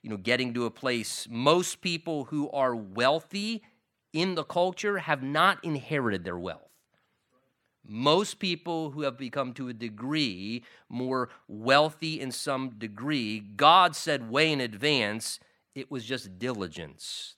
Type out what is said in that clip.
you know getting to a place most people who are wealthy in the culture have not inherited their wealth most people who have become to a degree more wealthy in some degree God said way in advance it was just diligence